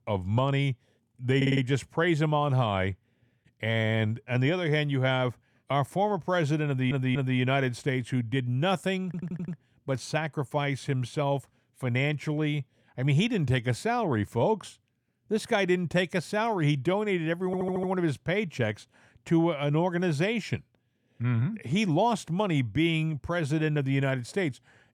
of money. They just praise him on high. And on the other hand, you have our former president of the United States who did nothing but sacrifice himself financially i mean he didn't take a salary folks this guy didn't take a salary he donated every one of his paychecks to a, an organization mm-hmm. he lost money being president of the united states